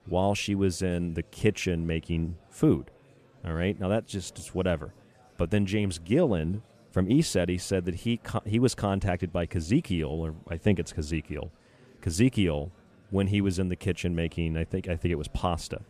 while she was in the kitchen making food. All right? Now that's just, just whatever. But then James Gilland from East Set, he said that he, co- he was contacted by Kazekiel, or I think it's Kazekiel. Kazekiel when he was in the kitchen making, I think I think it was pasta.